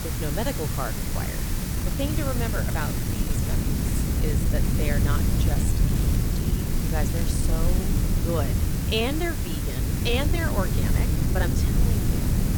with no medical card required. The thing to remember about these gummies is that they are not just candy. You guys, they're so good. And they're vegan and they're organic, but I'm telling you,